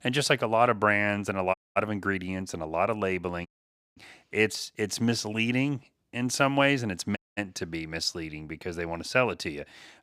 and just like a lot of brands and a lot of ingredients and a lot of labeling, it's it's misleading in some ways and it's meant to be misleading because they want to sell it to you